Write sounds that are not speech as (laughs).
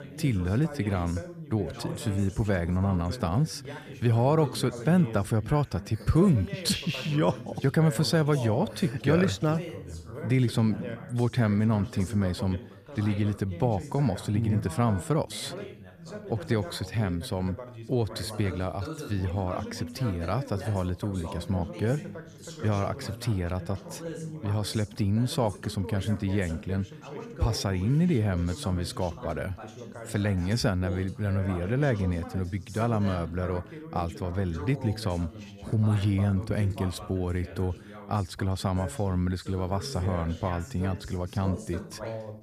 tillhör lite grann dåtid, för vi är på väg någon annanstans. Vi har också, vänta får jag prata till punkt? (laughs) ja. Jag kan väl få säga vad jag tycker? Jag lyssnar. det är liksom Vårt hem är någonting för mig som, det ligger lite bakom oss, det ligger mm. inte framför oss. Och Det är också ett hem som återspeglar att vi har accepterat att vi har lite olika smaker. Vi har accepterat att vi har släppt in saker som kanske inte egentligen passar in i det hemmet som vi skapade för länge sedan. När vi renoverade lägenheten och byggde alla möbler och allt var väldigt liksom, homogent och enkelspårigt. Och allt skulle ha samma form, det skulle vara vassa hörn på allting. Allt skulle vara kantigt.